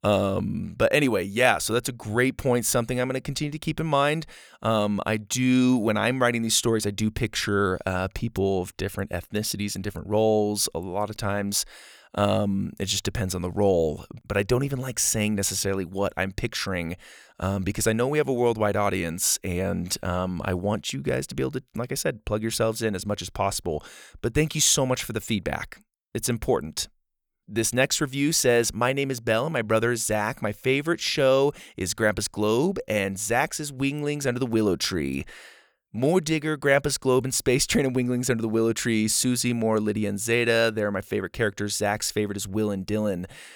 Um, but anyway, yeah, so that's a great point. Something I'm going to continue to keep in mind. Um, I do, when I'm writing these stories, I do picture uh, people of different ethnicities and different roles. A lot of times um, it just depends on the role. But I don't even like saying necessarily what I'm picturing um, because I know we have a worldwide audience and um, I want you guys to be able to, like I said, plug yourselves in as much as possible. But thank you so much for the feedback, it's important. This next review says: My name is Belle. And my brother is Zach. My favorite show is Grandpa's Globe and Zach's is Winglings Under the Willow Tree. More Digger, Grandpa's Globe, and Space Train and Winglings Under the Willow Tree. Susie, More, Lydia, and Zeta. They are my favorite characters. Zach's favorite is Will and Dylan.